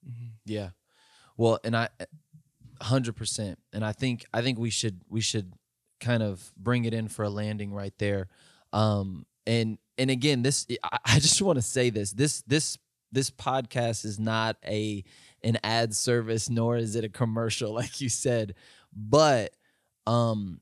mm-hmm. yeah well and i hundred percent and I think I think we should we should kind of bring it in for a landing right there um, and and again this I, I just want to say this, this this this podcast is not a an ad service nor is it a commercial like you said but um,